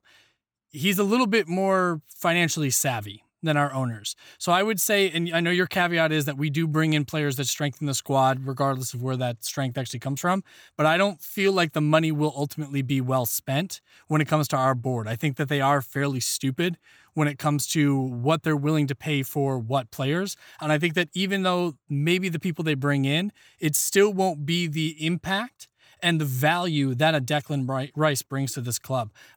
He's a little bit more financially savvy than our owners. So I would say, and I know your caveat is that we do bring in players that strengthen the squad, regardless of where that strength actually comes from. But I don't feel like the money will ultimately be well spent when it comes to our board. I think that they are fairly stupid when it comes to what they're willing to pay for what players. And I think that even though maybe the people they bring in, it still won't be the impact. And the value that a Declan Rice brings to this club.